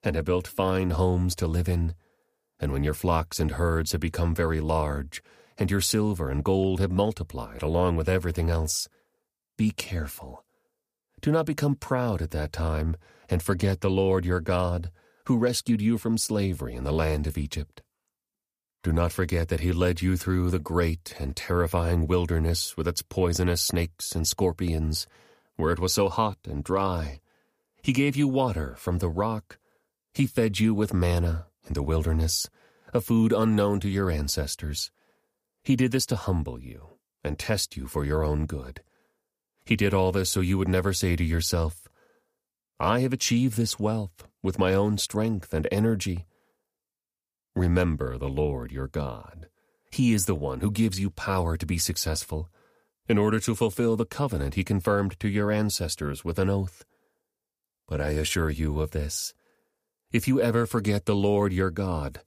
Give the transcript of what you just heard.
and have built fine homes to live in, and when your flocks and herds have become very large and your silver and gold have multiplied along with everything else, be careful. Do not become proud at that time and forget the Lord your God who rescued you from slavery in the land of Egypt do not forget that he led you through the great and terrifying wilderness with its poisonous snakes and scorpions where it was so hot and dry he gave you water from the rock he fed you with manna in the wilderness a food unknown to your ancestors he did this to humble you and test you for your own good he did all this so you would never say to yourself I have achieved this wealth with my own strength and energy. Remember the Lord your God. He is the one who gives you power to be successful in order to fulfill the covenant he confirmed to your ancestors with an oath. But I assure you of this if you ever forget the Lord your God